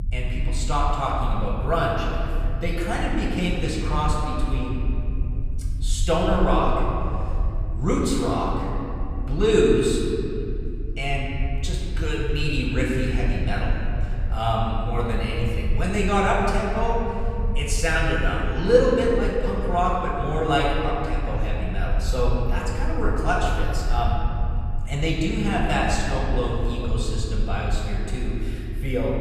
and people stopped talking about grunge they kind of became this cross between stoner rock roots rock blues and just good meaty riffy heavy metal um, more than anything when they got up tempo it sounded a little bit like punk rock but more like uptempo heavy metal so that's kind of where clutch fits um, and they do have that snow globe ecosystem biosphere 2 feel